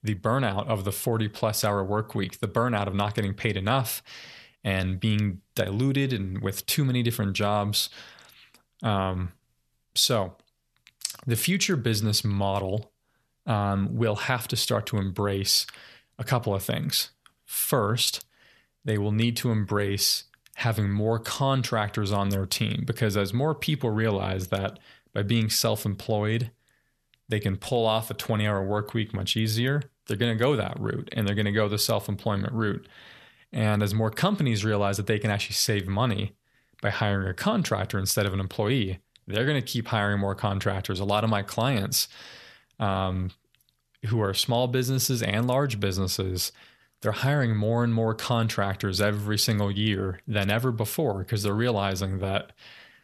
the burnout of the forty-plus hour work week, the burnout of not getting paid enough, and being diluted and with too many different jobs. Um, so. The future business model um, will have to start to embrace a couple of things. First, they will need to embrace having more contractors on their team because as more people realize that by being self employed, they can pull off a 20 hour work week much easier, they're going to go that route and they're going to go the self employment route. And as more companies realize that they can actually save money by hiring a contractor instead of an employee, they're going to keep hiring more contractors a lot of my clients um, who are small businesses and large businesses they're hiring more and more contractors every single year than ever before because they're realizing that